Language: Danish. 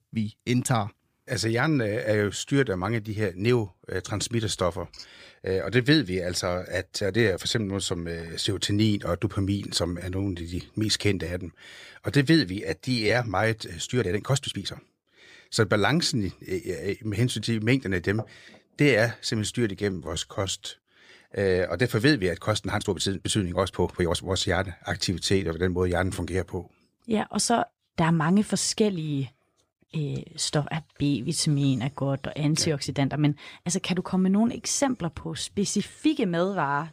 vi indtager. Altså hjernen er jo styrt af mange af de her neurotransmitterstoffer. Og det ved vi altså, at det er for eksempel noget som serotonin og dopamin, som er nogle af de mest kendte af dem. Og det ved vi, at de er meget styret af den kost, vi spiser. Så balancen i, i, i, med hensyn til de, mængderne af dem, det er simpelthen styrt igennem vores kost. Æ, og derfor ved vi, at kosten har en stor betydning også på, på, på vores, vores hjerteaktivitet, og den måde, hjernen fungerer på. Ja, og så der er mange forskellige. B-vitamin er godt og antioxidanter, men altså, kan du komme med nogle eksempler på specifikke madvarer,